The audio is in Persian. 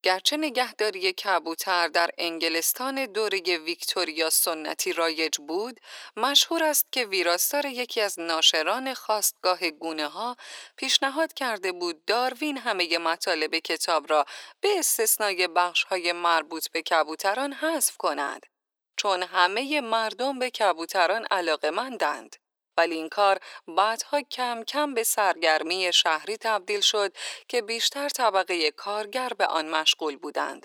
گرچه نگهداری کبوتر در انگلستان دوره ویکتوریا سنتی رایج بود، مشهور است که ویراستار یکی از ناشران خاستگاه گونه ها پیشنهاد کرده بود داروین همه مطالب کتاب را به استثنای بخش های مربوط به کبوتران حذف کند. چون همه مردم به کبوتران علاقه مندند. ولی این کار بعدها کم کم به سرگرمی شهری تبدیل شد که بیشتر طبقه کارگر به آن مشغول بودند